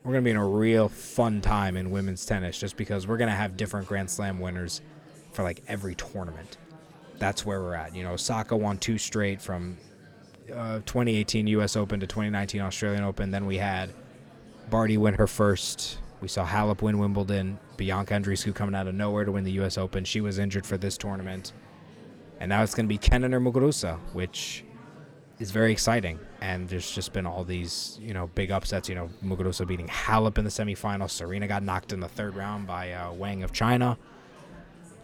we're gonna be in a real fun time in women's tennis, just because we're gonna have different Grand Slam winners for like every tournament. That's where we're at, you know. Osaka won two straight from uh, 2018 U.S. Open to 2019 Australian Open. Then we had Barty win her first. We saw Halep win Wimbledon. Bianca Andreescu coming out of nowhere to win the U.S. Open. She was injured for this tournament, and now it's gonna be or Muguruza, which is very exciting. And there's just been all these, you know, big upsets. You know, Muguruza beating Halep in the semifinal. Serena got knocked in the third round by uh, Wang of China.